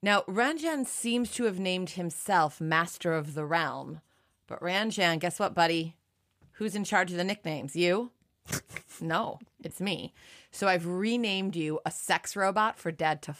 Now, Ranjan seems to have named himself Master of the Realm, but Ranjan, guess what, buddy? Who's in charge of the nicknames? You? no, it's me. So I've renamed you a sex robot for dad to